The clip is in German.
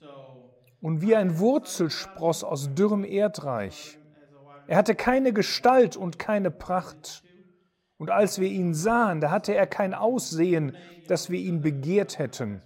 und wie ein Wurzelspross aus dürrem Erdreich. Er hatte keine Gestalt und keine Pracht. Und als wir ihn sahen, da hatte er kein Aussehen, dass wir ihn begehrt hätten.